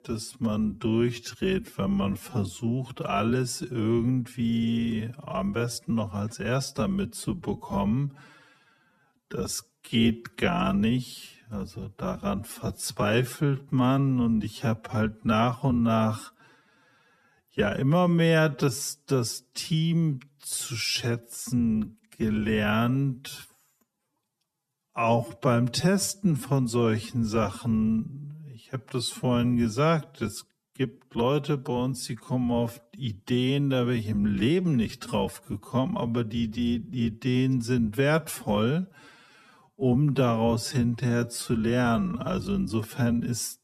dass man durchdreht, wenn man versucht, alles irgendwie am besten noch als Erster mitzubekommen. Das geht gar nicht, also daran verzweifelt man und ich habe halt nach und nach ja immer mehr das, das Team zu schätzen gelernt. Auch beim Testen von solchen Sachen, ich habe das vorhin gesagt, es gibt Leute bei uns, die kommen auf Ideen, da bin ich im Leben nicht drauf gekommen, aber die, die Ideen sind wertvoll, um daraus hinterher zu lernen. Also insofern ist